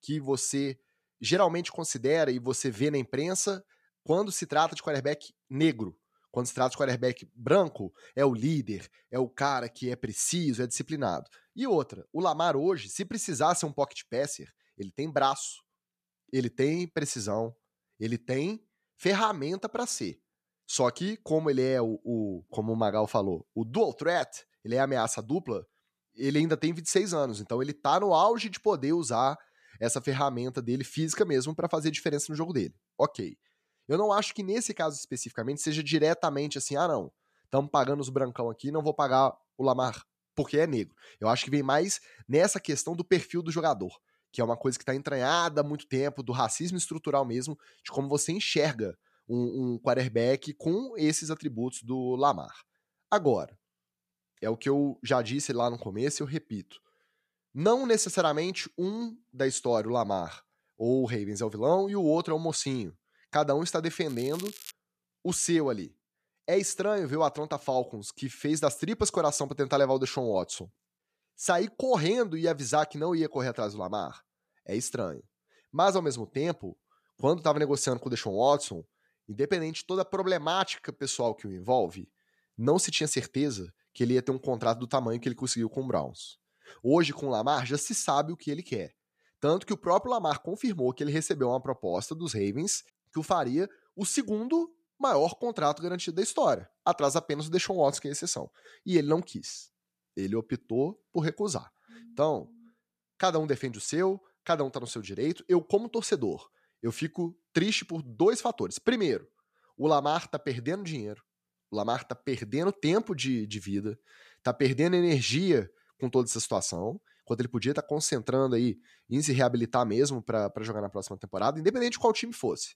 que você geralmente considera e você vê na imprensa quando se trata de quarterback negro. Quando se trata de quarterback branco, é o líder, é o cara que é preciso, é disciplinado. E outra, o Lamar hoje, se precisasse ser um pocket passer, ele tem braço, ele tem precisão, ele tem ferramenta para ser. Só que, como ele é o, o, como o Magal falou, o dual threat, ele é a ameaça dupla, ele ainda tem 26 anos, então ele tá no auge de poder usar essa ferramenta dele física mesmo, para fazer diferença no jogo dele. Ok. Eu não acho que nesse caso especificamente seja diretamente assim, ah não, estamos pagando os brancão aqui, não vou pagar o Lamar porque é negro. Eu acho que vem mais nessa questão do perfil do jogador, que é uma coisa que está entranhada há muito tempo, do racismo estrutural mesmo, de como você enxerga um, um quarterback com esses atributos do Lamar. Agora, é o que eu já disse lá no começo e eu repito: não necessariamente um da história, o Lamar ou o Ravens, é o vilão e o outro é o mocinho. Cada um está defendendo o seu ali. É estranho ver o Atlanta Falcons que fez das tripas coração para tentar levar o Deion Watson, sair correndo e avisar que não ia correr atrás do Lamar. É estranho. Mas ao mesmo tempo, quando estava negociando com o Deion Watson, independente de toda a problemática pessoal que o envolve, não se tinha certeza que ele ia ter um contrato do tamanho que ele conseguiu com o Browns. Hoje com o Lamar já se sabe o que ele quer, tanto que o próprio Lamar confirmou que ele recebeu uma proposta dos Ravens que o faria o segundo maior contrato garantido da história. Atrás apenas o Deschon que em é exceção. E ele não quis. Ele optou por recusar. Então, cada um defende o seu, cada um tá no seu direito. Eu, como torcedor, eu fico triste por dois fatores. Primeiro, o Lamar tá perdendo dinheiro, o Lamar tá perdendo tempo de, de vida, tá perdendo energia com toda essa situação, enquanto ele podia estar tá concentrando aí em se reabilitar mesmo para jogar na próxima temporada, independente de qual time fosse.